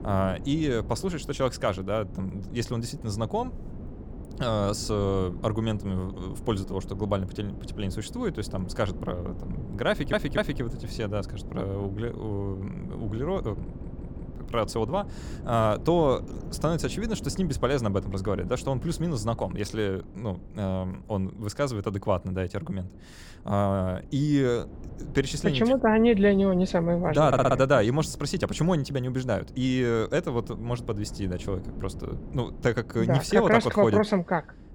А, и послушать, что человек скажет, да, там, если он действительно знаком с аргументами в пользу того, что глобальное потепление существует, то есть там скажет про там, графики вот эти все, да, скажет про, про co 2 то становится очевидно, что с ним бесполезно об этом разговаривать, да, что он плюс-минус знаком, если ну, он высказывает адекватно да, эти аргументы. И перечисление... Почему-то te... они для него не самые важные. Да-да-да, и можно спросить, а почему они тебя не убеждают? И это вот может подвести да, человека просто... Ну, так как да, не все как вот так вот, вот Да, ходят... как «как?»